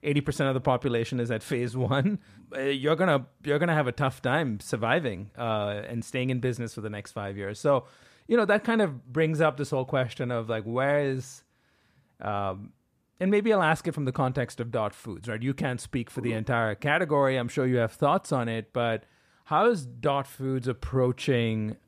eighty percent of the population is at phase one you're gonna you're gonna have a tough time surviving uh, and staying in business for the next five years so you know that kind of brings up this whole question of like where is um, and maybe I'll ask it from the context of dot foods right? You can't speak for the entire category. I'm sure you have thoughts on it, but how is dot foods approaching?